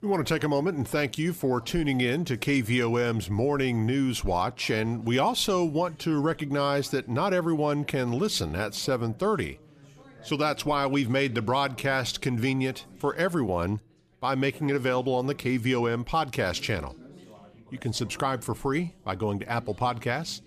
We want to take a moment and thank you for tuning in to KVOM's Morning News Watch and we also want to recognize that not everyone can listen at 7:30. So that's why we've made the broadcast convenient for everyone by making it available on the KVOM podcast channel. You can subscribe for free by going to Apple Podcasts,